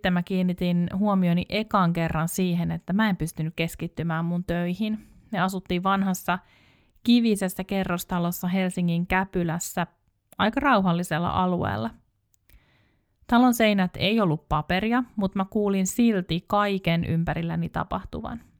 mä kiinnitin huomioni ekaan kerran siihen, että mä en pystynyt keskittymään mun töihin. Ne asuttiin vanhassa kivisessä kerrostalossa Helsingin Käpylässä aika rauhallisella alueella. Talon seinät ei ollut paperia, mutta mä kuulin silti kaiken ympärilläni tapahtuvan.